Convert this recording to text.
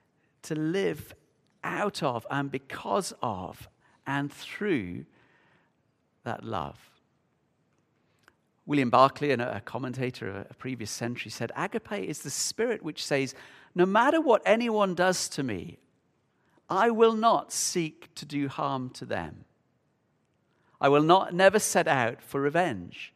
to live out of and because of and through that love william barclay a commentator of a previous century said agape is the spirit which says no matter what anyone does to me i will not seek to do harm to them i will not never set out for revenge